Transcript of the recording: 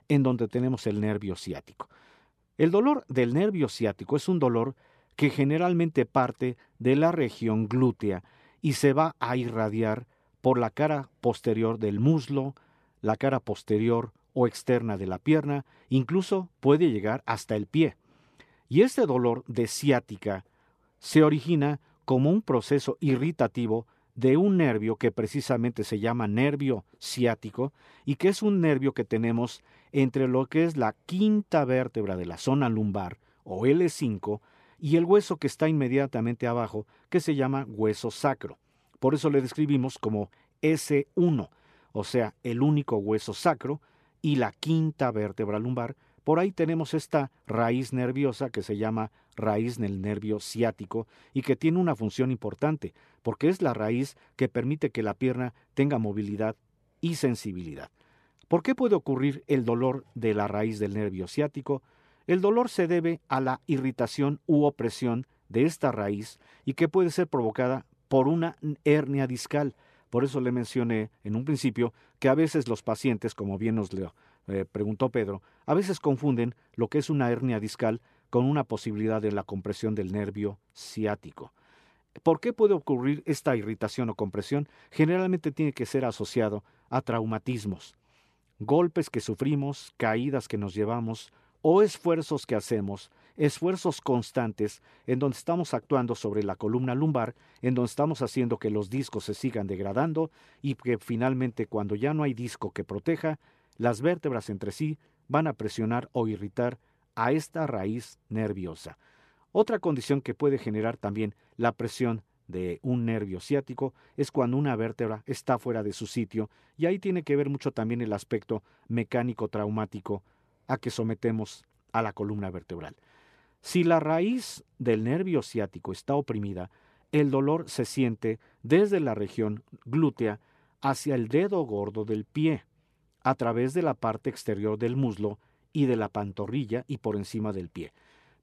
en donde tenemos el nervio ciático. El dolor del nervio ciático es un dolor que generalmente parte de la región glútea y se va a irradiar por la cara posterior del muslo, la cara posterior o externa de la pierna, incluso puede llegar hasta el pie. Y este dolor de ciática se origina como un proceso irritativo de un nervio que precisamente se llama nervio ciático y que es un nervio que tenemos entre lo que es la quinta vértebra de la zona lumbar o L5 y el hueso que está inmediatamente abajo, que se llama hueso sacro. Por eso le describimos como S1, o sea, el único hueso sacro y la quinta vértebra lumbar. Por ahí tenemos esta raíz nerviosa que se llama raíz del nervio ciático y que tiene una función importante porque es la raíz que permite que la pierna tenga movilidad y sensibilidad. ¿Por qué puede ocurrir el dolor de la raíz del nervio ciático? El dolor se debe a la irritación u opresión de esta raíz y que puede ser provocada por una hernia discal. Por eso le mencioné en un principio que a veces los pacientes, como bien nos lo eh, preguntó Pedro, a veces confunden lo que es una hernia discal con una posibilidad de la compresión del nervio ciático. ¿Por qué puede ocurrir esta irritación o compresión? Generalmente tiene que ser asociado a traumatismos, golpes que sufrimos, caídas que nos llevamos o esfuerzos que hacemos. Esfuerzos constantes en donde estamos actuando sobre la columna lumbar, en donde estamos haciendo que los discos se sigan degradando y que finalmente cuando ya no hay disco que proteja, las vértebras entre sí van a presionar o irritar a esta raíz nerviosa. Otra condición que puede generar también la presión de un nervio ciático es cuando una vértebra está fuera de su sitio y ahí tiene que ver mucho también el aspecto mecánico-traumático a que sometemos a la columna vertebral. Si la raíz del nervio ciático está oprimida, el dolor se siente desde la región glútea hacia el dedo gordo del pie, a través de la parte exterior del muslo y de la pantorrilla y por encima del pie.